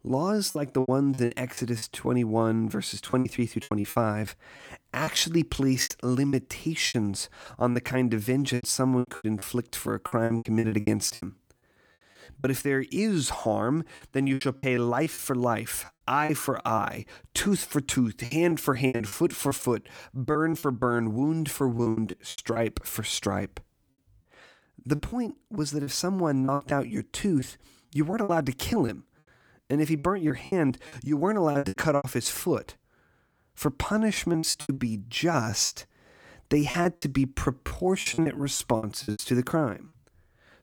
Laws like the ones in Exodus 21, verses 23 through 25, actually placed limitations on the kind of vengeance someone could inflict for a crime committed against him. But if there is harm, then you shall pay life for life, eye for eye, tooth for tooth, hand for hand, foot for foot, burn for burn, wound for wound, stripe for stripe. The point was that if someone knocked out your tooth, you weren't allowed to kill him. And if he burnt your hand, you weren't allowed to cut off his foot. For punishments to be just, they had to be proportionate responses to the crime.